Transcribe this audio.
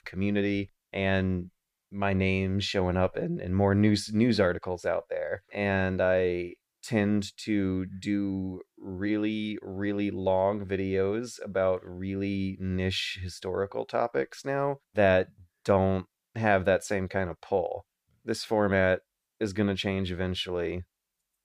community and my name showing up in, in more news news articles out there and i tend to do really, really long videos about really niche historical topics now that don't have that same kind of pull. This format is gonna change eventually.